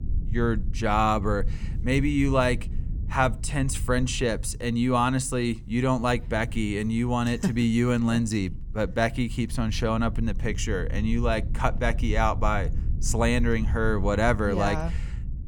your job or maybe you like have tense friendships and you honestly, you don't like Becky and you want it to be you and Lindsay, but Becky keeps on showing up in the picture and you like cut Becky out by slandering her or whatever, yeah. like